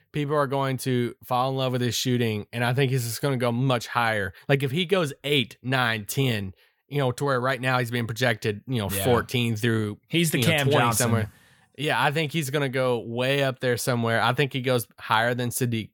people are going to fall in love with his shooting, and I think he's just going to go much higher. Like if he goes eight, nine, ten, you know, to where right now he's being projected, you know, yeah. fourteen through. He's the know, Cam Johnson. Somewhere. Yeah, I think he's gonna go way up there somewhere. I think he goes higher than Sadiq